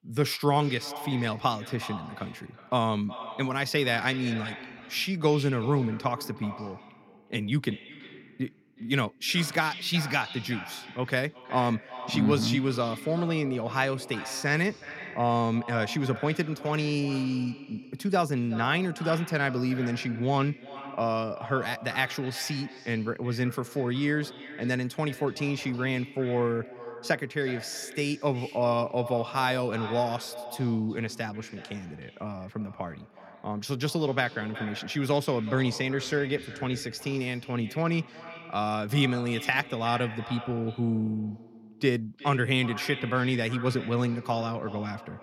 the strongest female politician in the country. Um, and when I say that, I mean like she goes in a room and talks to people, and you can, you know, she's got she's got the juice. Okay. Um, she mm-hmm. was she was uh, formerly in the Ohio State Senate. Um, uh, she was appointed in twenty two thousand nine or two thousand ten, I believe, and then she won uh her at the actual seat and was in for four years and then in 2014 she ran for secretary of state of uh, of ohio and lost to an establishment candidate uh, from the party um so just a little background information she was also a bernie sanders surrogate for 2016 and 2020 uh vehemently attacked a lot of the people who did underhanded shit to bernie that he wasn't willing to call out or go after